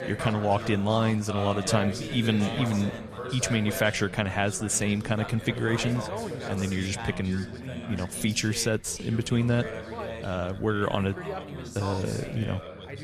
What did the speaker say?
you're kind of locked in lines and a lot of times even even each manufacturer kind of has the same kind of configurations and then you're just picking you know feature sets in between that uh, we're on a uh, you know